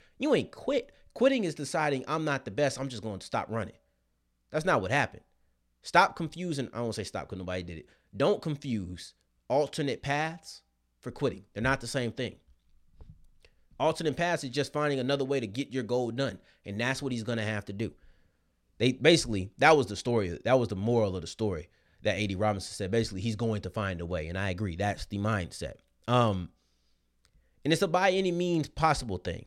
You ain't quit. Quitting is deciding I'm not the best. I'm just going to stop running. That's not what happened. Stop confusing. I do not say stop because nobody did it. Don't confuse alternate paths for quitting. They're not the same thing. Alternate pass is just finding another way to get your goal done. And that's what he's gonna have to do. They basically that was the story, that was the moral of the story that A.D. Robinson said. Basically, he's going to find a way. And I agree. That's the mindset. Um, and it's a by any means possible thing.